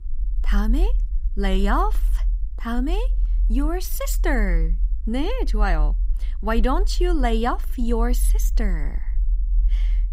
다음에 lay off. 다음에 your sister. 네, 좋아요. Why don't you lay off your sister.